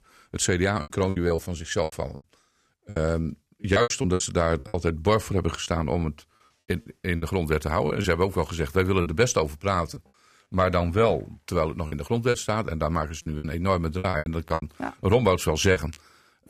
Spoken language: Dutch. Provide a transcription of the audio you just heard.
het CDA een kroonjuweel van zichzelf vallen. Uh, juist omdat ze daar altijd borst voor hebben gestaan om het... In de grondwet te houden. En ze hebben ook wel gezegd: wij willen er best over praten. Maar dan wel terwijl het nog in de grondwet staat. En daar maken ze nu een enorme draai. En dan kan ja. Rombouts wel zeggen.